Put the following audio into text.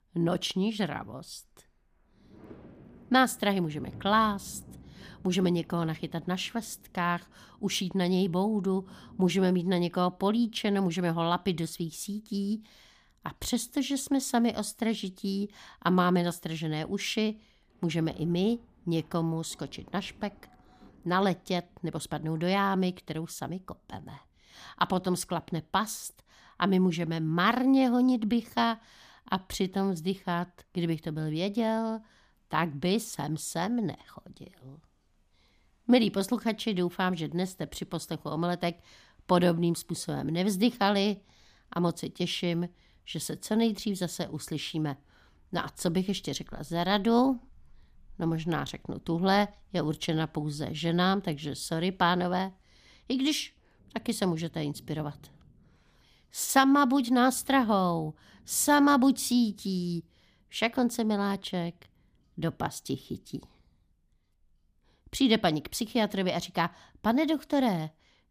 noční žravost. Nástrahy můžeme klást, můžeme někoho nachytat na švestkách, ušít na něj boudu, můžeme mít na někoho políčeno, můžeme ho lapit do svých sítí. A přestože jsme sami ostražití a máme nastražené uši, můžeme i my někomu skočit na špek, naletět nebo spadnout do jámy, kterou sami kopeme. A potom sklapne past a my můžeme marně honit bycha a přitom vzdychat, kdybych to byl věděl, tak by sem sem nechodil. Milí posluchači, doufám, že dnes jste při poslechu omletek podobným způsobem nevzdychali a moc se těším, že se co nejdřív zase uslyšíme. No a co bych ještě řekla za radu? No možná řeknu tuhle, je určena pouze ženám, takže sorry, pánové. I když Taky se můžete inspirovat. Sama buď nástrahou, sama buď sítí, však on se miláček do pasti chytí. Přijde paní k psychiatrovi a říká, pane doktore,